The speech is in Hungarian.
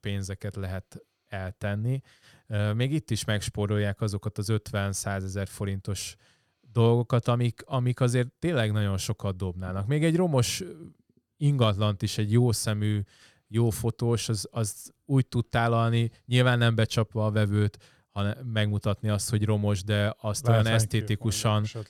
pénzeket lehet eltenni. Euh, még itt is megspórolják azokat az 50-100 ezer forintos dolgokat, amik, amik azért tényleg nagyon sokat dobnának. Még egy romos ingatlant is, egy jó szemű, jó fotós, az, az úgy tud tálalni, nyilván nem becsapva a vevőt, a, megmutatni azt, hogy romos, de azt Le, olyan esztétikusan